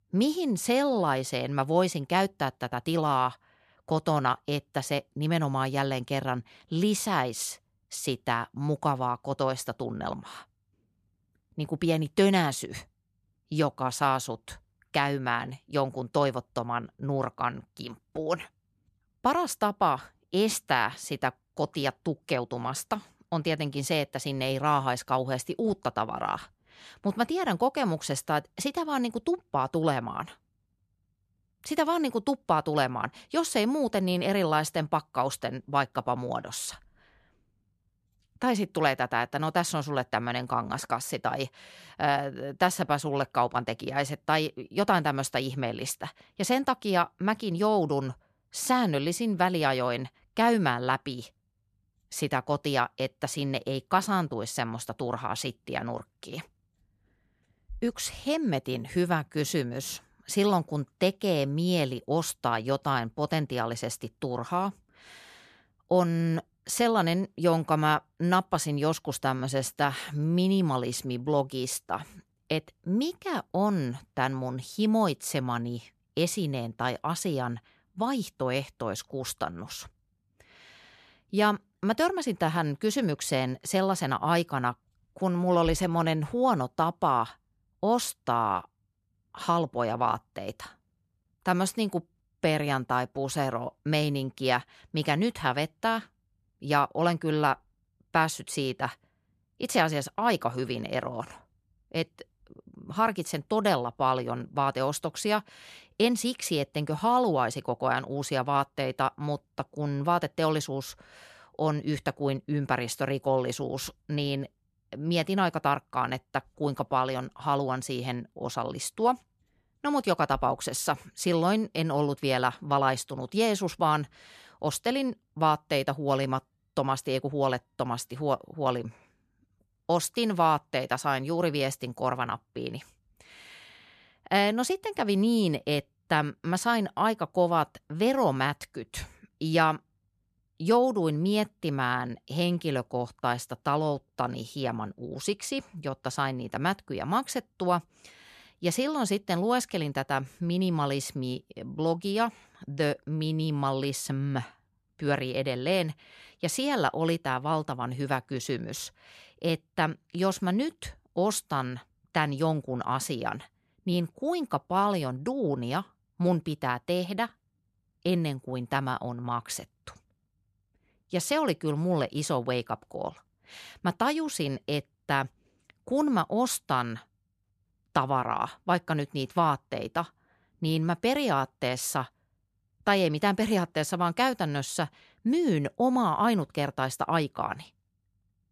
Mihin sellaiseen mä voisin käyttää tätä tilaa kotona, että se nimenomaan jälleen kerran lisäisi sitä mukavaa kotoista tunnelmaa. Niin kuin pieni tönäsy, joka saasut käymään jonkun toivottoman nurkan kimppuun. Paras tapa estää sitä kotia tukkeutumasta on tietenkin se, että sinne ei raahaisi kauheasti uutta tavaraa. Mutta mä tiedän kokemuksesta, että sitä vaan niin kuin tuppaa tulemaan. Sitä vaan niin kuin tuppaa tulemaan, jos ei muuten niin erilaisten pakkausten vaikkapa muodossa. Tai sitten tulee tätä, että no tässä on sulle tämmöinen kangaskassi tai ää, tässäpä sulle kaupan tekijäiset tai jotain tämmöistä ihmeellistä. Ja sen takia mäkin joudun säännöllisin väliajoin käymään läpi sitä kotia, että sinne ei kasantuisi semmoista turhaa sittiä nurkkiin. Yksi hemmetin hyvä kysymys silloin, kun tekee mieli ostaa jotain potentiaalisesti turhaa, on sellainen, jonka mä nappasin joskus tämmöisestä minimalismi-blogista, että mikä on tämän mun himoitsemani esineen tai asian vaihtoehtoiskustannus? Ja mä törmäsin tähän kysymykseen sellaisena aikana, kun mulla oli semmoinen huono tapa ostaa halpoja vaatteita. Tämmöistä niin kuin perjantai-pusero-meininkiä, mikä nyt hävettää, ja olen kyllä päässyt siitä itse asiassa aika hyvin eroon. Et harkitsen todella paljon vaateostoksia. En siksi, ettenkö haluaisi koko ajan uusia vaatteita, mutta kun vaateteollisuus on yhtä kuin ympäristörikollisuus, niin mietin aika tarkkaan, että kuinka paljon haluan siihen osallistua. No, mutta joka tapauksessa, silloin en ollut vielä valaistunut Jeesus, vaan ostelin vaatteita huolimatta. Ei kun huolettomasti, huoli. ostin vaatteita, sain juuri viestin korvanappiini. No sitten kävi niin, että mä sain aika kovat veromätkyt ja jouduin miettimään henkilökohtaista talouttani hieman uusiksi, jotta sain niitä mätkyjä maksettua. Ja silloin sitten lueskelin tätä minimalismiblogia, The Minimalism pyörii edelleen, ja siellä oli tämä valtavan hyvä kysymys, että jos mä nyt ostan tämän jonkun asian, niin kuinka paljon duunia mun pitää tehdä ennen kuin tämä on maksettu? Ja se oli kyllä mulle iso wake-up call. Mä tajusin, että kun mä ostan tavaraa, vaikka nyt niitä vaatteita, niin mä periaatteessa tai ei mitään periaatteessa, vaan käytännössä myyn omaa ainutkertaista aikaani.